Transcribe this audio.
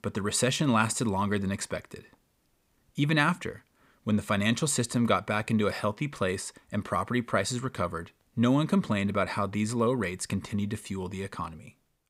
But the recession lasted longer than expected. Even after, when the financial system got back into a healthy place and property prices recovered, no one complained about how these low rates continued to fuel the economy.